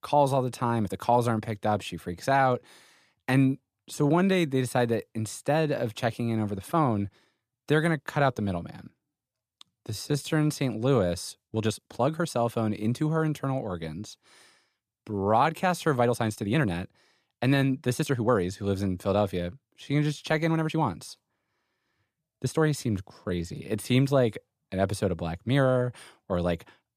calls all the time. If the calls aren't picked up, she freaks out. And so one day they decide that instead of checking in over the phone, they're going to cut out the middleman. The sister in St. Louis will just plug her cell phone into her internal organs, broadcast her vital signs to the internet. And then the sister who worries, who lives in Philadelphia, she can just check in whenever she wants. This story seemed crazy. It seems like, an episode of Black Mirror or like